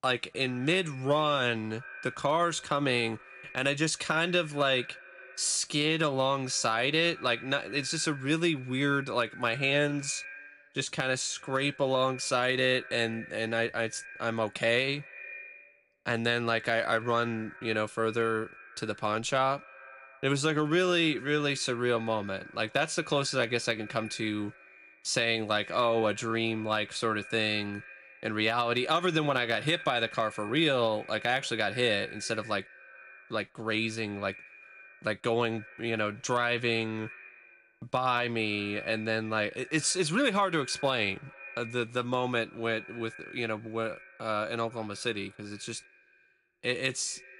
like in mid-run, the car's coming and I just kind of like, skid alongside it like not it's just a really weird like my hands just kind of scrape alongside it and and I, I it's, I'm okay and then like I I run you know further to the pawn shop it was like a really really surreal moment like that's the closest i guess i can come to saying like oh a dream like sort of thing in reality other than when i got hit by the car for real like i actually got hit instead of like like grazing like like going, you know, driving by me, and then like it's it's really hard to explain the the moment with with you know with, uh, in Oklahoma City because it's just it, it's